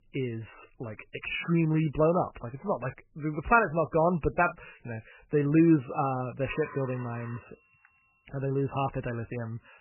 is like extremely blown up. Like, it's not like the, the planet's not gone, but that, you know, they lose uh, their shipbuilding mines and they lose half their dilithium.